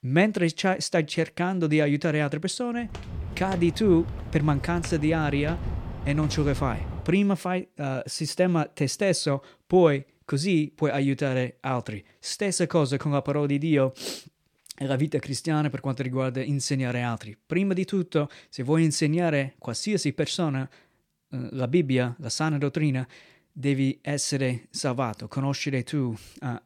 mentre stai cercando di aiutare altre persone, cadi tu per mancanza di aria e non ci la fai. Prima fai uh, sistema te stesso, poi così puoi aiutare altri. Stessa cosa con la parola di Dio. E la vita cristiana, per quanto riguarda insegnare altri. Prima di tutto, se vuoi insegnare a qualsiasi persona, la Bibbia, la sana dottrina, devi essere salvato, conoscere tu a